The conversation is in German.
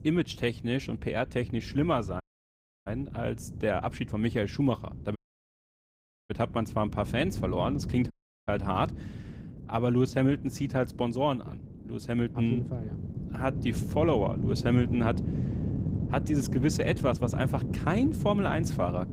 image-technisch und PR-technisch schlimmer sein als der Abschied von Michael Schumacher. Damit hat man zwar ein paar Fans verloren, das klingt halt hart, aber Lewis Hamilton zieht halt Sponsoren ja. an. Lewis Hamilton Fall, ja. hat die Follower. Lewis Hamilton hat, hat dieses gewisse Etwas, was einfach kein Formel 1-Fahrer,